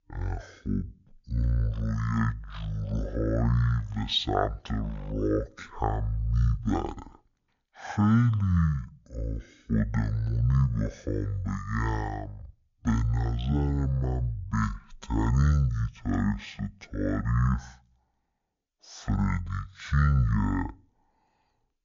خب اون رو یه جورهایی به سمت راک هم میبره خیلی خودمونی بخوام بگم به نظر من بهترین گیتاریست تاریخ فردی کینگ